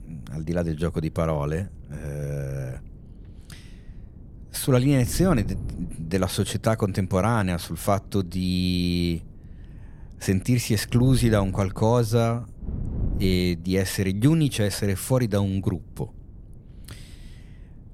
al di là del gioco di parole, eh, sulla de- della società contemporanea, sul fatto di sentirsi esclusi da un qualcosa e di essere gli unici a essere fuori da un gruppo.